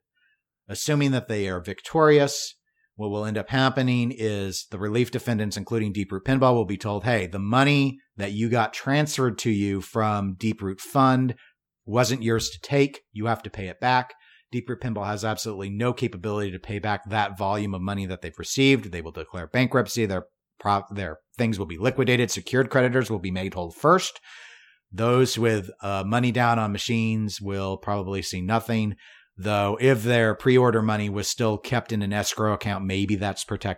Assuming that they are victorious, what will end up happening is the relief defendants, including Deep Root Pinball, will be told, Hey, the money that you got transferred to you from Deep Root Fund wasn't yours to take. You have to pay it back. Deeproot Pinball has absolutely no capability to pay back that volume of money that they've received. They will declare bankruptcy. They're their things will be liquidated secured creditors will be made whole first those with uh, money down on machines will probably see nothing though if their pre-order money was still kept in an escrow account maybe that's